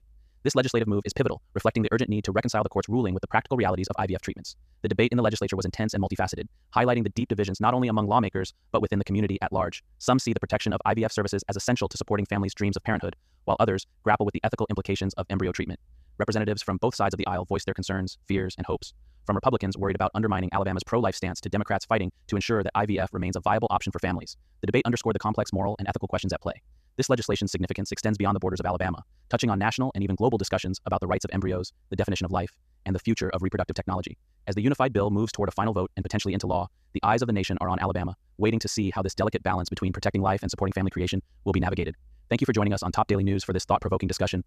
This legislative move is pivotal, reflecting the urgent need to reconcile the court's ruling with the practical realities of IVF treatments. The debate in the legislature was intense and multifaceted, highlighting the deep divisions not only among lawmakers but within the community at large. Some see the protection of IVF services as essential to supporting families' dreams of parenthood, while others grapple with the ethical implications of embryo treatment. Representatives from both sides of the aisle voiced their concerns, fears, and hopes. From Republicans worried about undermining Alabama's pro life stance to Democrats fighting to ensure that IVF remains a viable option for families, the debate underscored the complex moral and ethical questions at play. This legislation's significance extends beyond the borders of Alabama, touching on national and even global discussions about the rights of embryos, the definition of life, and the future of reproductive technology. As the unified bill moves toward a final vote and potentially into law, the eyes of the nation are on Alabama, waiting to see how this delicate balance between protecting life and supporting family creation will be navigated. Thank you for joining us on Top Daily News for this thought provoking discussion